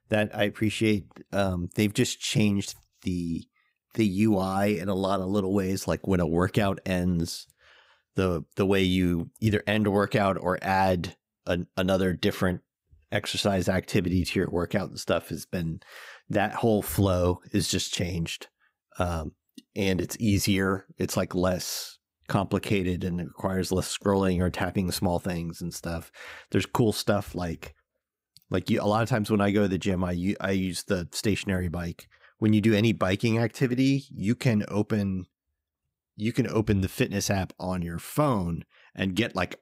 that I appreciate. Um, they've just changed the the UI in a lot of little ways. Like when a workout ends, the the way you either end a workout or add an, another different exercise activity to your workout and stuff has been that whole flow has just changed, um, and it's easier. It's like less. Complicated and it requires less scrolling or tapping small things and stuff. There's cool stuff like, like you, a lot of times when I go to the gym, I, u- I use the stationary bike. When you do any biking activity, you can open, you can open the fitness app on your phone and get like